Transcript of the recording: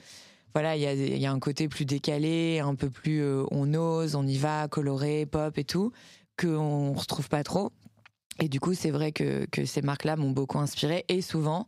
il voilà, y, a, y a un côté plus décalé, un peu plus euh, on ose, on y va, coloré, pop et tout, qu'on ne retrouve pas trop. Et du coup, c'est vrai que, que ces marques-là m'ont beaucoup inspirée. Et souvent,